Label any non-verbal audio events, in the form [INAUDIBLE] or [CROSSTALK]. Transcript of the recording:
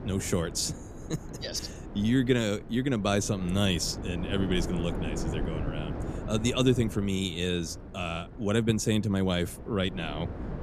no shorts [LAUGHS] [YES]. [LAUGHS] you're gonna you're gonna buy something nice, and everybody's gonna look nice as they're going around. Uh, the other thing for me is uh what I've been saying to my wife right now,